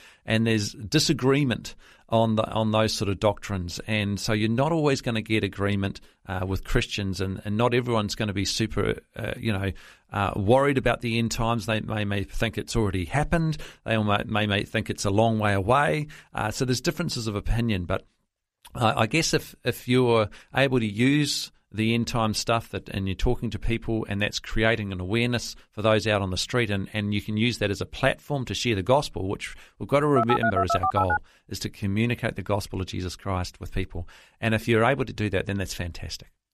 and there's disagreement on the on those sort of doctrines, and so you're not always going to get agreement uh, with Christians, and, and not everyone's going to be super uh, you know uh, worried about the end times. They may, may think it's already happened. They may may think it's a long way away. Uh, so there's differences of opinion, but. I guess if, if you're able to use the end time stuff that, and you're talking to people and that's creating an awareness for those out on the street and, and you can use that as a platform to share the gospel, which we've got to remember is our goal, is to communicate the gospel of Jesus Christ with people. And if you're able to do that, then that's fantastic.